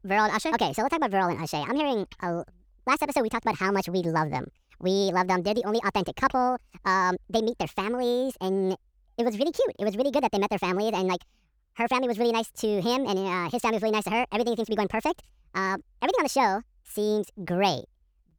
veron and Usha. Okay, so let's talk about Veral and Usher. I'm hearing a last episode we talked about how much we love them. We love them. They're the only authentic couple. Um, they meet their families, and it was really cute. It was really good that they met their families. And like her family was really nice to him, and uh, his family was really nice to her. Everything seems to be going perfect. Uh, everything on the show seems great.